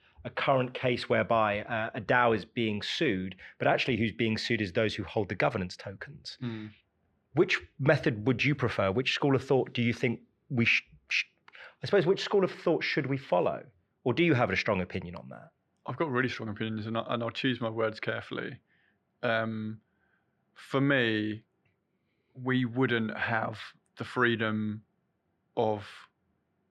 a current case whereby a, a DAO is being sued, but actually, who's being sued is those who hold the governance tokens. Mm. Which method would you prefer? Which school of thought do you think we should? I suppose which school of thought should we follow? Or do you have a strong opinion on that? I've got really strong opinions and, I, and I'll choose my words carefully. Um, for me, we wouldn't have the freedom of